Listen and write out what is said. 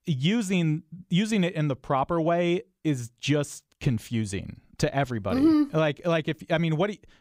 using using it in the proper way is just confusing to everybody. Mm-hmm. Like like if I mean what do,